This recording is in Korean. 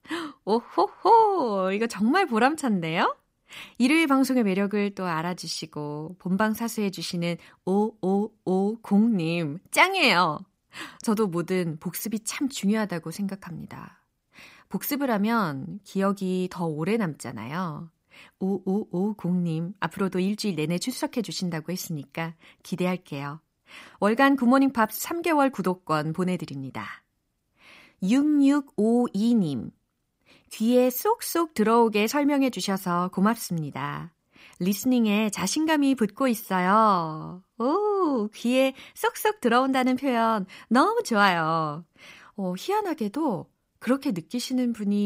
오호호 이거 정말 보람찬데요? 일요일 방송의 매력을 또 알아주시고 본방 사수해 주시는 5550님 짱이에요. 저도 모든 복습이 참 중요하다고 생각합니다. 복습을 하면 기억이 더 오래 남잖아요. 5550님, 앞으로도 일주일 내내 출석해 주신다고 했으니까 기대할게요. 월간 굿모닝팝 3개월 구독권 보내드립니다. 6652님, 귀에 쏙쏙 들어오게 설명해 주셔서 고맙습니다. 리스닝에 자신감이 붙고 있어요. 오, 귀에 쏙쏙 들어온다는 표현 너무 좋아요. 어, 희한하게도 그렇게 느끼시는 분이